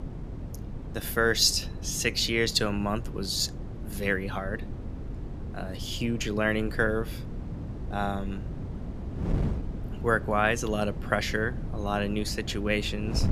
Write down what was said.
the first six years to a month was very hard, a huge learning curve, um, work wise. A lot of pressure, a lot of new situations,